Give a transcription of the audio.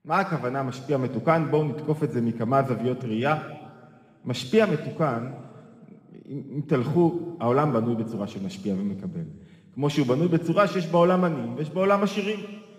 מה הכוונה משפיע מתוקן? בואו נתקוף את זה מכמה זוויות ראייה. משפיע מתוקן, אם, אם תלכו, העולם בנוי בצורה של משפיע ומקבל. כמו שהוא בנוי בצורה שיש בעולם עניים ויש בעולם עשירים.